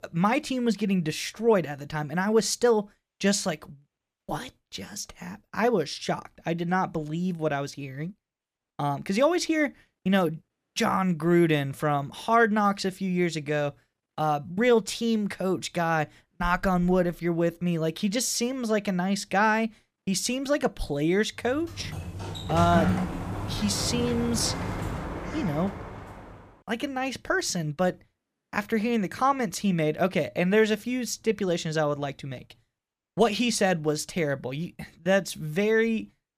my team was getting destroyed at the time and I was still just like, What just happened? I was shocked. I did not believe what I was hearing. Um because you always hear, you know john gruden from hard knocks a few years ago uh real team coach guy knock on wood if you're with me like he just seems like a nice guy he seems like a player's coach uh he seems you know like a nice person but after hearing the comments he made okay and there's a few stipulations i would like to make what he said was terrible that's very